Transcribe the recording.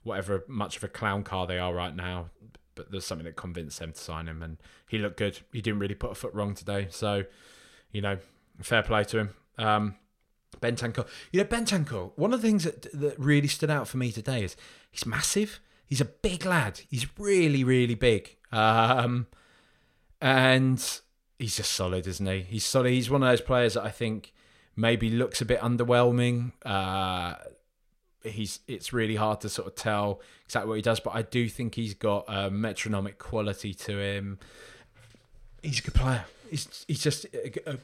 Whatever much of a clown car they are right now, but there's something that convinced them to sign him, and he looked good. He didn't really put a foot wrong today, so you know, fair play to him. Um, ben Tanko, you know Ben Tanko, One of the things that that really stood out for me today is he's massive. He's a big lad. He's really, really big, um, and he's just solid, isn't he? He's solid. He's one of those players that I think maybe looks a bit underwhelming. Uh, He's it's really hard to sort of tell exactly what he does, but I do think he's got a metronomic quality to him. He's a good player, he's He's just a, a